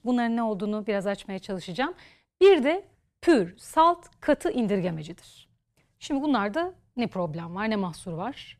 Bunların ne olduğunu biraz açmaya çalışacağım. Bir de pür, salt, katı indirgemecidir. Şimdi bunlarda ne problem var, ne mahsur var?